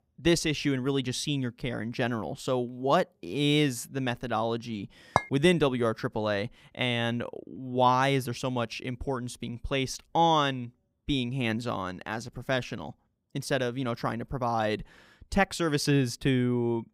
this issue and really just senior care in general. So what is the methodology within w r a a, and why is there so much importance being placed on being hands on as a professional instead of you know trying to provide tech services to